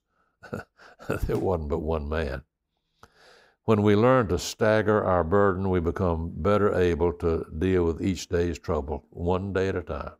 there wasn't but one man. When we learn to stagger our burden, we become better able to deal with each day's trouble one day at a time.